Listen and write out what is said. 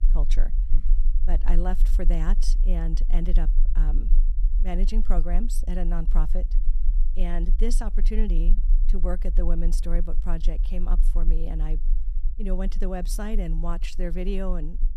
culture mm. but i left for that and ended up um, managing programs at a nonprofit and this opportunity to work at the women's storybook project came up for me and i you know went to the website and watched their video and